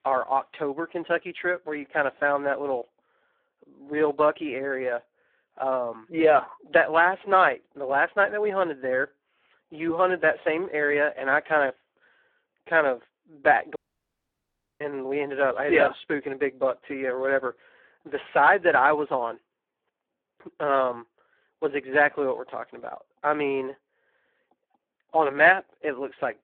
our october kentucky trip where you kind of found that little real bucky area um yeah that last night the last night that we hunted there you hunted that same area and i kind of kind of backdoored and we ended up i ended yeah. up spooking a big buck to you or whatever the side that i was on um was exactly what we're talking about i mean on a map it looks like